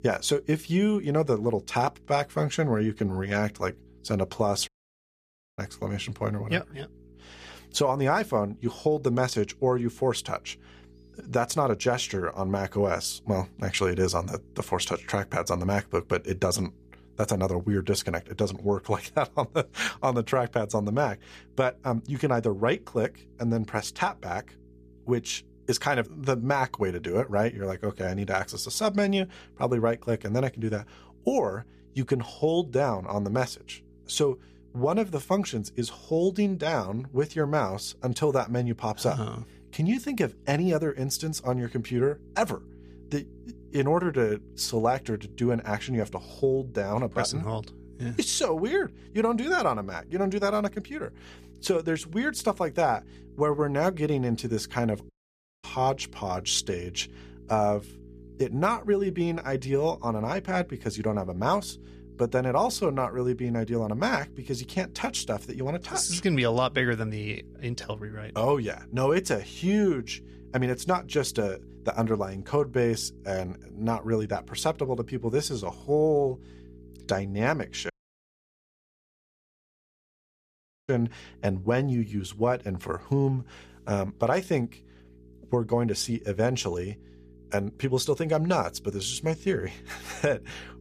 Yeah. So if you, you know, the little tap back function where you can react like send a plus an exclamation point or whatever. Yeah, yeah. So on the iPhone, you hold the message or you force touch that's not a gesture on mac os well actually it is on the, the force touch trackpads on the macbook but it doesn't that's another weird disconnect it doesn't work like that on the on the trackpads on the mac but um, you can either right click and then press tap back which is kind of the mac way to do it right you're like okay i need to access a submenu, probably right click and then i can do that or you can hold down on the message so one of the functions is holding down with your mouse until that menu pops up uh-huh. Can you think of any other instance on your computer ever that, in order to select or to do an action, you have to hold down a Press button? And hold. Yeah. It's so weird. You don't do that on a Mac. You don't do that on a computer. So there's weird stuff like that where we're now getting into this kind of hodgepodge stage of it not really being ideal on an iPad because you don't have a mouse. But then it also not really being ideal on a Mac because you can't touch stuff that you want to touch. This is going to be a lot bigger than the Intel rewrite. Oh, yeah. No, it's a huge. I mean, it's not just a the underlying code base and not really that perceptible to people. This is a whole dynamic shift function and when you use what and for whom. Um, but I think we're going to see eventually, and people still think I'm nuts, but this is just my theory, that